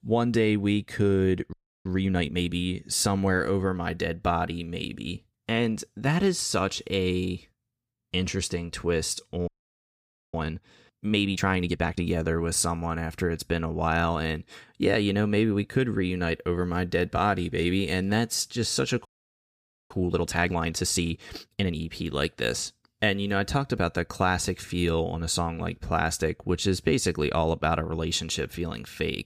one day we could reunite maybe somewhere over my dead body, maybe. And that is such a interesting twist on maybe trying to get back together with someone after it's been a while. And yeah, you know, maybe we could reunite over my dead body, baby. And that's just such a cool little tagline to see in an EP like this. And you know, I talked about the classic feel on a song like Plastic, which is basically all about a relationship feeling